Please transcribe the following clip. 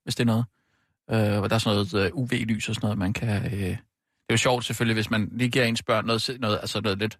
hvis det er noget. Øh, og der er sådan noget UV-lys og sådan noget, man kan... Øh... Det er jo sjovt selvfølgelig, hvis man lige giver ens børn noget, noget altså noget lidt